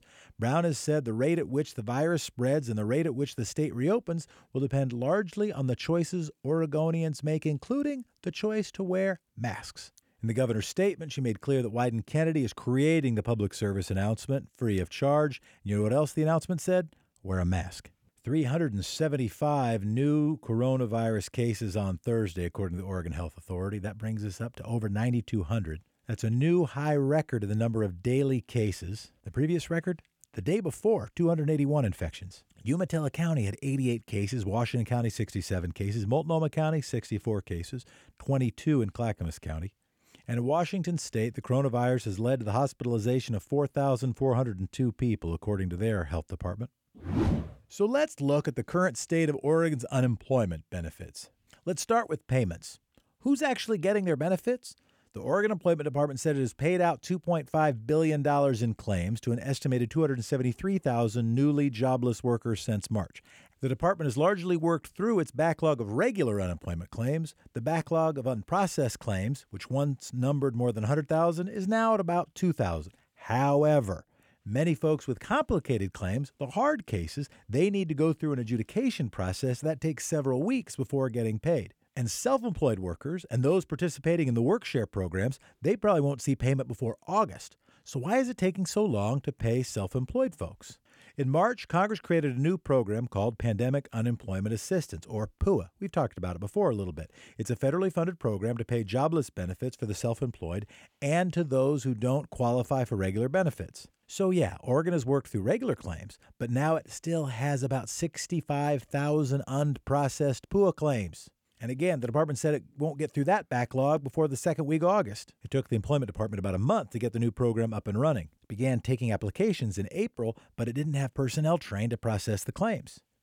Brown has said the rate at which the virus spreads and the rate at which the state reopens will depend largely on the choices Oregonians make, including the choice to wear masks. In the governor's statement, she made clear that Wyden Kennedy is creating the public service announcement free of charge. You know what else the announcement said? Wear a mask. 375 new coronavirus cases on Thursday, according to the Oregon Health Authority. That brings us up to over 9,200. That's a new high record in the number of daily cases. The previous record, the day before, 281 infections. Umatilla County had 88 cases, Washington County, 67 cases, Multnomah County, 64 cases, 22 in Clackamas County. And in Washington State, the coronavirus has led to the hospitalization of 4,402 people, according to their health department. So let's look at the current state of Oregon's unemployment benefits. Let's start with payments. Who's actually getting their benefits? The Oregon Employment Department said it has paid out $2.5 billion in claims to an estimated 273,000 newly jobless workers since March. The department has largely worked through its backlog of regular unemployment claims. The backlog of unprocessed claims, which once numbered more than 100,000, is now at about 2,000. However, Many folks with complicated claims, the hard cases, they need to go through an adjudication process that takes several weeks before getting paid. And self employed workers and those participating in the Workshare programs, they probably won't see payment before August. So, why is it taking so long to pay self employed folks? In March, Congress created a new program called Pandemic Unemployment Assistance, or PUA. We've talked about it before a little bit. It's a federally funded program to pay jobless benefits for the self employed and to those who don't qualify for regular benefits so yeah oregon has worked through regular claims but now it still has about 65000 unprocessed pua claims and again the department said it won't get through that backlog before the second week of august it took the employment department about a month to get the new program up and running it began taking applications in april but it didn't have personnel trained to process the claims